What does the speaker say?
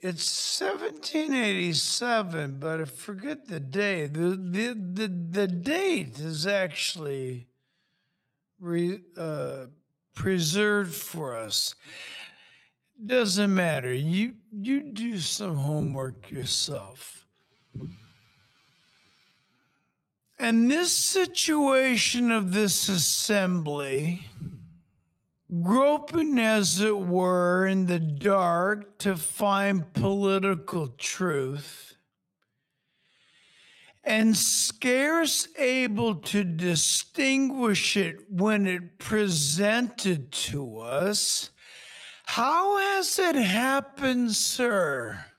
it's 1787 but i forget the date the, the, the, the date is actually re, uh, preserved for us it doesn't matter you, you do some homework yourself and this situation of this assembly groping as it were in the dark to find political truth and scarce able to distinguish it when it presented to us how has it happened sir